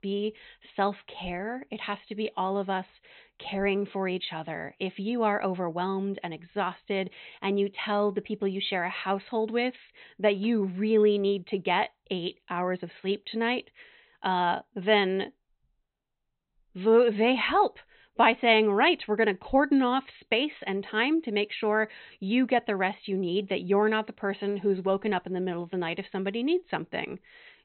be self care. It has to be all of us caring for each other. If you are overwhelmed and exhausted, and you tell the people you share a household with that you really need to get eight hours of sleep tonight, uh, then the, they help. By saying, right, we're going to cordon off space and time to make sure you get the rest you need, that you're not the person who's woken up in the middle of the night if somebody needs something.